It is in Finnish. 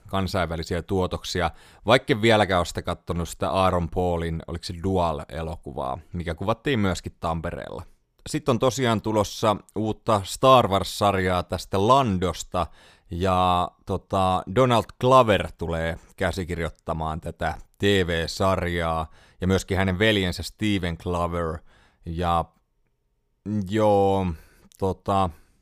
kansainvälisiä tuotoksia, vaikka vieläkään sitä katsonut sitä Aaron Paulin, oliko se Dual-elokuvaa, mikä kuvattiin myöskin Tampereella. Sitten on tosiaan tulossa uutta Star Wars-sarjaa tästä Landosta, ja tota Donald Glover tulee käsikirjoittamaan tätä TV-sarjaa, ja myöskin hänen veljensä Steven Glover, ja joo, tota...